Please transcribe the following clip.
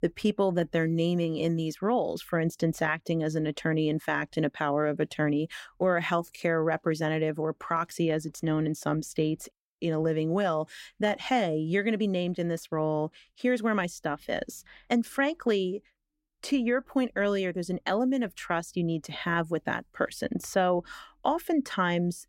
the people that they're naming in these roles. For instance, acting as an attorney, in fact, in a power of attorney, or a healthcare representative or proxy, as it's known in some states. In a living will, that, hey, you're going to be named in this role. Here's where my stuff is. And frankly, to your point earlier, there's an element of trust you need to have with that person. So oftentimes,